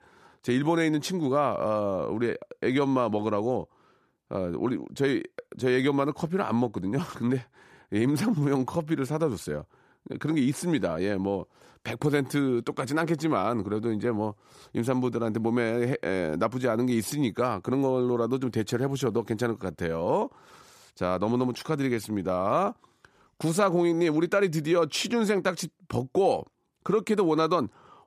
제 일본에 있는 친구가, 어, 우리 애기 엄마 먹으라고, 어, 우리, 저희, 저희 애기 엄마는 커피를 안 먹거든요. 근데 임산부용 커피를 사다 줬어요. 그런 게 있습니다. 예, 뭐, 100% 똑같진 않겠지만, 그래도 이제 뭐, 임산부들한테 몸에 나쁘지 않은 게 있으니까, 그런 걸로라도 좀대처를 해보셔도 괜찮을 것 같아요. 자, 너무너무 축하드리겠습니다. 구사공인님, 우리 딸이 드디어 취준생 딱지 벗고, 그렇게도 원하던